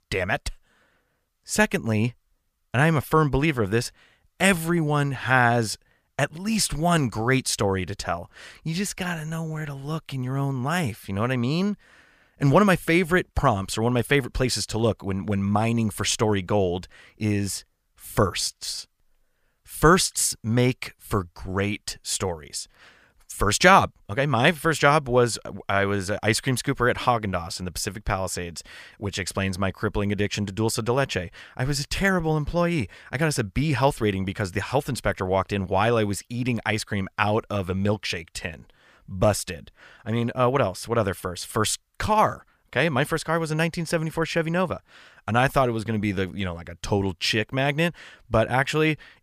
it secondly and i am a firm believer of this everyone has. At least one great story to tell. You just gotta know where to look in your own life. You know what I mean? And one of my favorite prompts, or one of my favorite places to look when, when mining for story gold, is firsts. Firsts make for great stories. First job. Okay. My first job was I was an ice cream scooper at haagen in the Pacific Palisades, which explains my crippling addiction to dulce de leche. I was a terrible employee. I got us a B health rating because the health inspector walked in while I was eating ice cream out of a milkshake tin. Busted. I mean, uh, what else? What other first? First car. Okay. My first car was a 1974 Chevy Nova. And I thought it was going to be the, you know, like a total chick magnet. But actually,